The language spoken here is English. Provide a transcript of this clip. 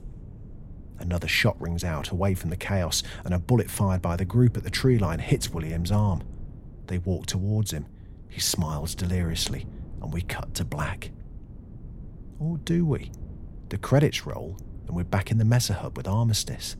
Another shot rings out away from the chaos and a bullet fired by the group at the tree line hits William's arm. They walk towards him. He smiles deliriously, and we cut to black. Or do we? The credits roll, and we're back in the messer hub with Armistice.